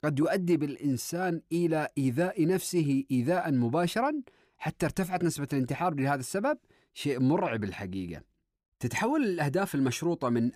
قد يؤدي بالانسان الى ايذاء نفسه ايذاء مباشرا. حتى ارتفعت نسبة الانتحار لهذا السبب شيء مرعب الحقيقة تتحول الأهداف المشروطة من